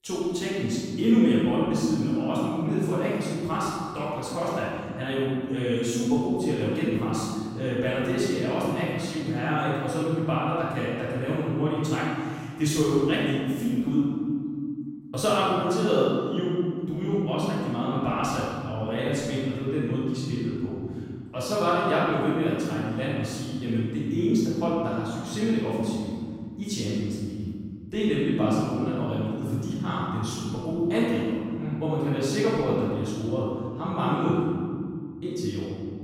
to teknisk, endnu mere boldbesiddende, og også med mulighed for et aggressivt pres. Douglas Costa, han er jo super god til at lave genpres, Bernadeschi er også en aggressiv herre, ikke? Og så med de baller, kan, der kan lave nogle hurtige træk. Det så jo rigtig fint ud. Og så argumenterede jo, du jo også rigtig meget med Barca og Real spil, og det var den måde, de spillede på. Og så var det, jeg blev ved med at trække i land og sige, jamen det eneste hold, der har succes med det offensive i Champions League, det er nemlig Barcelona og Real Madrid, for de har den super gode angriber, mm. hvor man kan være sikker på, at der bliver scoret. Ham manglede vi indtil i år.